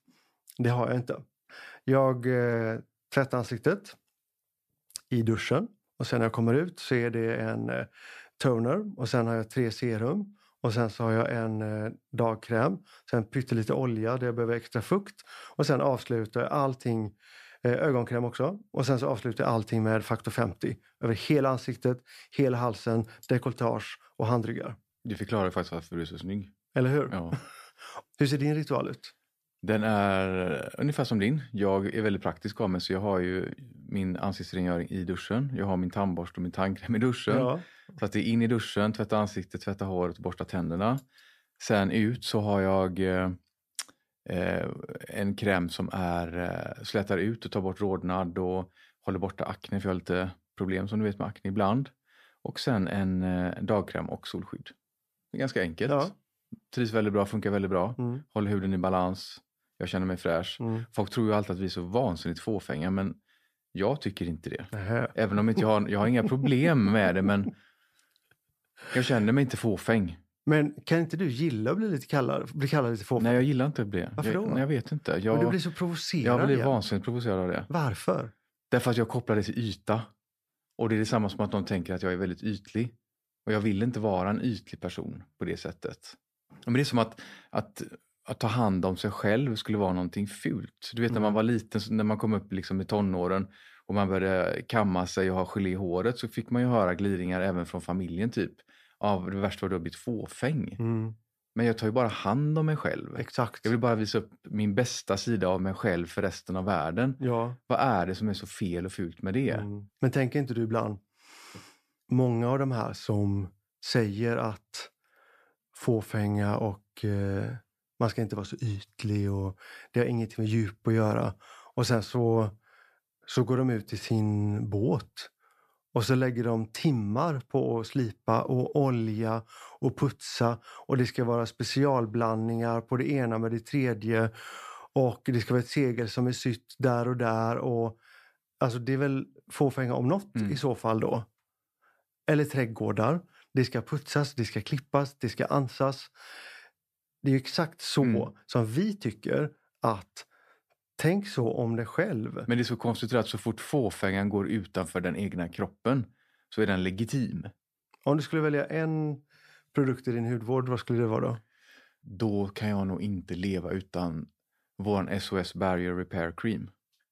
Det har jag inte. Jag eh, tvättar ansiktet i duschen. Och sen när jag kommer ut så är det en eh, toner och sen har jag tre serum. Och sen så har jag en eh, dagkräm, sen lite olja där jag behöver extra fukt och sen avslutar jag allting eh, ögonkräm också och sen så avslutar jag allting med faktor 50. Över hela ansiktet, hela halsen, dekolletage och handryggar. Det förklarar ju faktiskt varför du är så snygg. Eller hur? Ja. hur ser din ritual ut? Den är ungefär som din. Jag är väldigt praktisk av mig så jag har ju min ansiktsrengöring i duschen. Jag har min tandborste och min tandkräm i duschen. Ja. Så att det är in i duschen, tvätta ansiktet, tvätta håret, borsta tänderna. Sen ut så har jag eh, en kräm som är, slätar ut och tar bort rodnad och håller borta akne. För jag har lite problem som du vet med akne ibland. Och sen en eh, dagkräm och solskydd. Det är ganska enkelt. är ja. väldigt bra, funkar väldigt bra, mm. håller huden i balans. Jag känner mig fräsch. Mm. Folk tror ju alltid att vi är så vansinnigt fåfänga men jag tycker inte det. Nähe. Även om inte jag, har, jag har inga problem med det men jag känner mig inte fåfäng. Men kan inte du gilla att bli, lite kallad, bli kallad lite fåfäng? Nej jag gillar inte att bli det. Varför då? Jag, nej, jag vet inte. Jag, men du blir så provocerad. Jag blir vansinnigt provocerad av det. Varför? Därför att jag kopplar det till yta. Och det är detsamma som att de tänker att jag är väldigt ytlig. Och jag vill inte vara en ytlig person på det sättet. Men det är som att, att att ta hand om sig själv skulle vara någonting fult. Du vet mm. när man var liten, när man kom upp liksom i tonåren och man började kamma sig och ha gelé i håret så fick man ju höra glidningar även från familjen typ. Av det värsta du blivit, fåfäng. Mm. Men jag tar ju bara hand om mig själv. Exakt. Jag vill bara visa upp min bästa sida av mig själv för resten av världen. Ja. Vad är det som är så fel och fult med det? Mm. Men tänker inte du ibland, många av de här som säger att fåfänga och eh, man ska inte vara så ytlig och det har ingenting med djup att göra. Och sen så, så går de ut i sin båt och så lägger de timmar på att slipa och olja och putsa. Och det ska vara specialblandningar på det ena med det tredje. Och det ska vara ett segel som är sytt där och där. Och, alltså det är väl fåfänga om något mm. i så fall då. Eller trädgårdar. Det ska putsas, det ska klippas, det ska ansas. Det är ju exakt så mm. som vi tycker att tänk så om dig själv. Men det är så konstigt att så fort fåfängan går utanför den egna kroppen så är den legitim. Om du skulle välja en produkt i din hudvård, vad skulle det vara då? Då kan jag nog inte leva utan vår SOS Barrier Repair Cream.